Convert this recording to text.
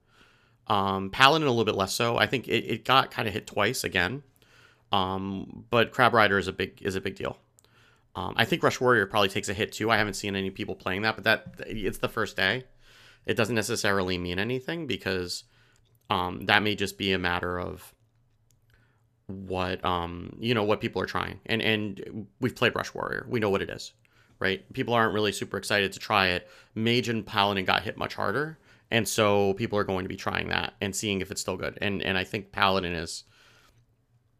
Um, Paladin a little bit less so. I think it, it got kind of hit twice again. Um, but Crab Rider is a big, is a big deal. Um, I think Rush Warrior probably takes a hit too. I haven't seen any people playing that, but that it's the first day, it doesn't necessarily mean anything because um, that may just be a matter of what um, you know what people are trying. And and we've played Rush Warrior, we know what it is, right? People aren't really super excited to try it. Mage and Paladin got hit much harder, and so people are going to be trying that and seeing if it's still good. And and I think Paladin is